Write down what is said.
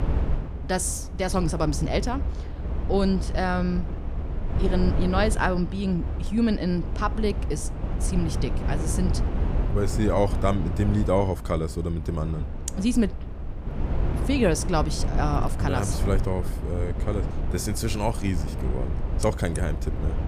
Das, der Song ist aber ein bisschen älter. Und ähm, ihren, ihr neues Album, Being Human in Public, ist ziemlich dick. Also, es sind Aber ist sie auch da mit dem Lied auch auf Colors oder mit dem anderen? Sie ist mit Figures, glaube ich, äh, auf Kalas. Ja, habe ich vielleicht auch auf äh, Carlos. Das ist inzwischen auch riesig geworden. Ist auch kein Geheimtipp mehr.